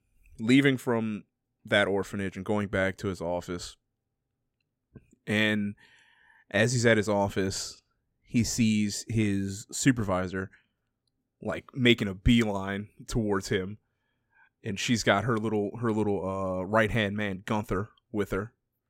leaving from that orphanage and going back to his office and as he's at his office he sees his supervisor like making a beeline towards him and she's got her little her little uh, right hand man gunther with her